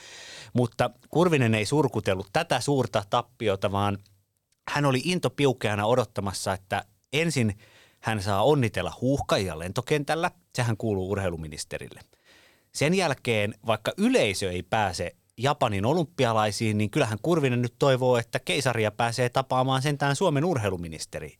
Mutta Kurvinen ei surkutellut tätä suurta tappiota, vaan hän oli into piukeana odottamassa, että ensin hän saa onnitella huuhkajia lentokentällä. Sehän kuuluu urheiluministerille. Sen jälkeen, vaikka yleisö ei pääse Japanin olympialaisiin, niin kyllähän Kurvinen nyt toivoo, että keisaria pääsee tapaamaan sentään Suomen urheiluministeri.